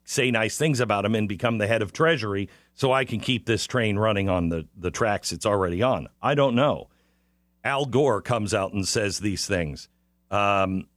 say nice things about him and become the head of Treasury, so I can keep this train running on the, the tracks it's already on. I don't know. Al Gore comes out and says these things. Um,